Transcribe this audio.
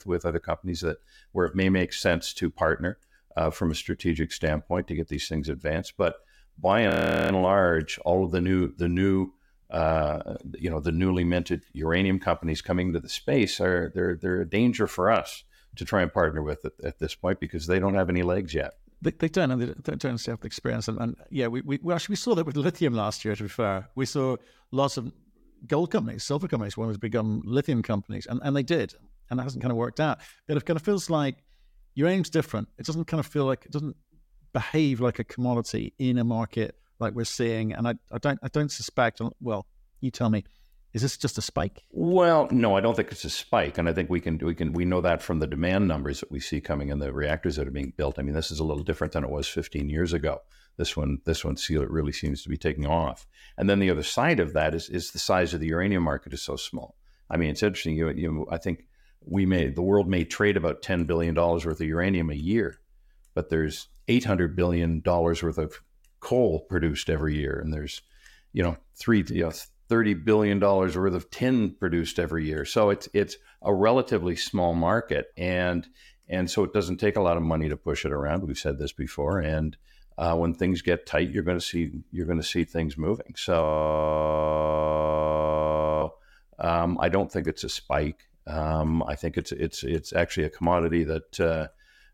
with other companies that where it may make sense to partner uh, from a strategic standpoint to get these things advanced. But by and large, all of the new the new uh you know the newly minted uranium companies coming to the space are they're they're a danger for us to try and partner with at, at this point because they don't have any legs yet. They don't and they don't have the experience and, and yeah we, we, we actually we saw that with lithium last year to be fair. We saw lots of gold companies, silver companies when we become lithium companies and, and they did. And that hasn't kind of worked out. But it kind of feels like uranium's different it doesn't kind of feel like it doesn't behave like a commodity in a market like we're seeing, and I, I don't, I don't suspect. Well, you tell me, is this just a spike? Well, no, I don't think it's a spike, and I think we can, we can, we know that from the demand numbers that we see coming in the reactors that are being built. I mean, this is a little different than it was 15 years ago. This one, this one, see, it really seems to be taking off. And then the other side of that is, is the size of the uranium market is so small. I mean, it's interesting. You, you, I think we may, the world may trade about 10 billion dollars worth of uranium a year, but there's 800 billion dollars worth of coal produced every year and there's you know three you know, 30 billion dollars worth of tin produced every year so it's it's a relatively small market and and so it doesn't take a lot of money to push it around we've said this before and uh, when things get tight you're going to see you're going to see things moving so um, I don't think it's a spike um, I think it's it's it's actually a commodity that